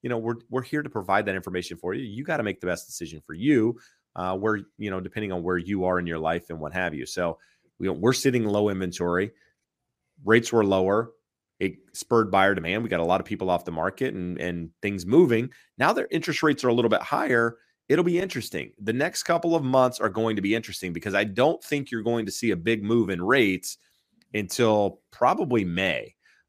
you know, we're we're here to provide that information for you. You got to make the best decision for you. Uh, where you know, depending on where you are in your life and what have you. So, we, we're sitting low inventory. Rates were lower. It spurred buyer demand. We got a lot of people off the market and and things moving. Now their interest rates are a little bit higher. It'll be interesting. the next couple of months are going to be interesting because I don't think you're going to see a big move in rates until probably May